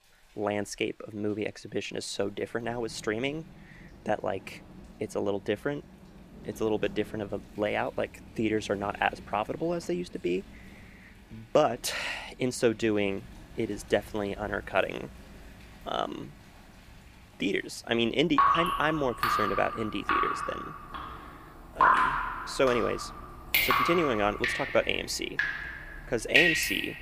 landscape of movie exhibition is so different now with streaming that like it's a little different it's a little bit different of a layout like theaters are not as profitable as they used to be but in so doing it is definitely undercutting um Theaters. I mean, indie. I'm I'm more concerned about indie theaters than. Um, so, anyways, so continuing on, let's talk about AMC, because AMC